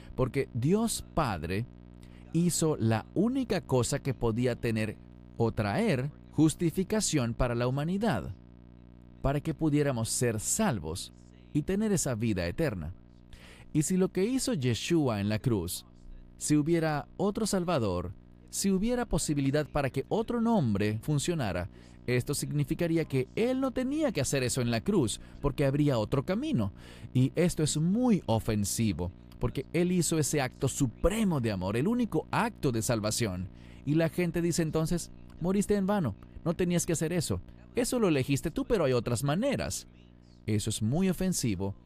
porque Dios Padre hizo la única cosa que podía tener o traer justificación para la humanidad, para que pudiéramos ser salvos. Y tener esa vida eterna. Y si lo que hizo Yeshua en la cruz, si hubiera otro Salvador, si hubiera posibilidad para que otro nombre funcionara, esto significaría que Él no tenía que hacer eso en la cruz, porque habría otro camino. Y esto es muy ofensivo, porque Él hizo ese acto supremo de amor, el único acto de salvación. Y la gente dice entonces, moriste en vano, no tenías que hacer eso. Eso lo elegiste tú, pero hay otras maneras. Eso es muy ofensivo